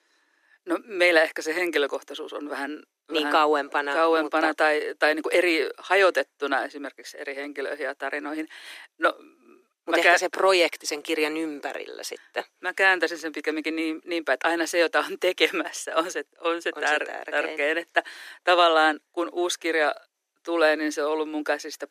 No meillä ehkä se henkilökohtaisuus on vähän, niin vähän kauempana, kauempana mutta... tai, tai niin kuin eri hajotettuna esimerkiksi eri henkilöihin ja tarinoihin. No, mutta ehkä kää... se projekti sen kirjan ympärillä sitten. Mä kääntäisin sen pikemminkin niin, niin päin, että aina se, jota on tekemässä, on se, on se, on tar- se tärkein. tärkein että tavallaan kun uusi kirja tulee, niin se on ollut mun käsistä